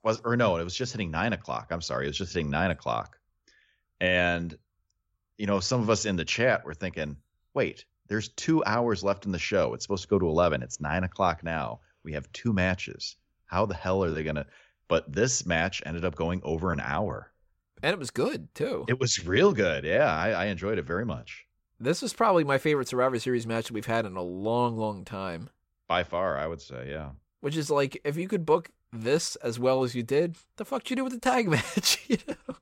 was or no? It was just hitting nine o'clock. I'm sorry. It was just hitting nine o'clock, and. You know, some of us in the chat were thinking, wait, there's two hours left in the show. It's supposed to go to 11. It's nine o'clock now. We have two matches. How the hell are they going to? But this match ended up going over an hour. And it was good, too. It was real good. Yeah, I, I enjoyed it very much. This is probably my favorite Survivor Series match that we've had in a long, long time. By far, I would say. Yeah. Which is like if you could book this as well as you did, the fuck did you do with the tag match? you